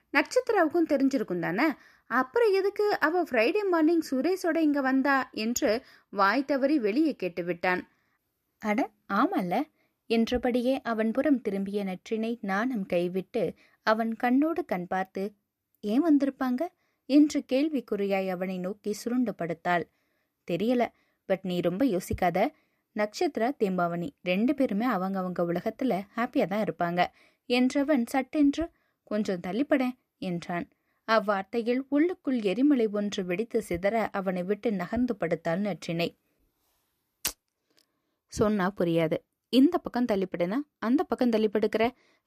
நட்சத்திராவுக்கும் தெரிஞ்சிருக்கும் தானே அப்புறம் எதுக்கு அவ ஃப்ரைடே மார்னிங் சுரேஷோட இங்க வந்தா என்று வாய் தவறி வெளியே கேட்டு விட்டான் அட ஆமால்ல என்றபடியே அவன் புறம் திரும்பிய நற்றினை நானும் கைவிட்டு அவன் கண்ணோடு கண் பார்த்து ஏன் வந்திருப்பாங்க என்று கேள்விக்குறியாய் அவனை நோக்கி சுருண்டு படுத்தாள் தெரியல பட் நீ ரொம்ப யோசிக்காத நட்சத்திர தேம்பாவணி ரெண்டு பேருமே அவங்க அவங்க உலகத்துல ஹாப்பியா தான் இருப்பாங்க என்றவன் சட்டென்று கொஞ்சம் தள்ளிப்பட என்றான் அவ்வார்த்தையில் உள்ளுக்குள் எரிமலை ஒன்று வெடித்து சிதற அவனை விட்டு நகர்ந்து படுத்தாள் நற்றினை சொன்னா புரியாது பக்கம் தள்ளிப்படுனா தள்ளிப்படுகிற